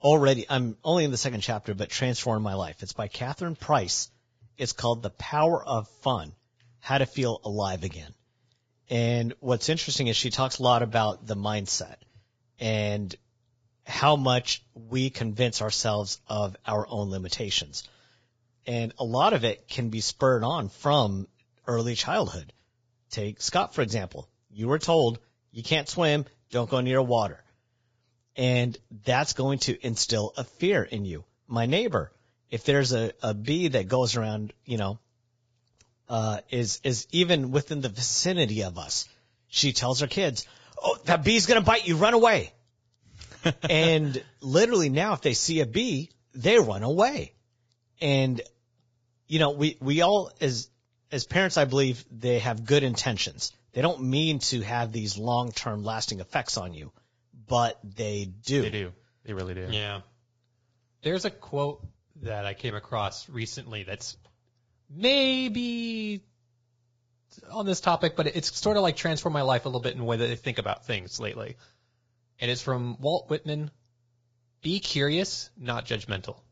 already, I'm only in the second chapter, but transformed my life. It's by Catherine Price. It's called The Power of Fun How to Feel Alive Again. And what's interesting is she talks a lot about the mindset and how much we convince ourselves of our own limitations and a lot of it can be spurred on from early childhood take scott for example you were told you can't swim don't go near water and that's going to instill a fear in you my neighbor if there's a, a bee that goes around you know uh, is is even within the vicinity of us she tells her kids oh that bee's gonna bite you run away and literally now if they see a bee, they run away. And you know, we, we all as as parents, I believe, they have good intentions. They don't mean to have these long term lasting effects on you, but they do. They do. They really do. Yeah. There's a quote that I came across recently that's maybe on this topic, but it's sort of like transformed my life a little bit in the way that I think about things lately and it's from walt whitman be curious not judgmental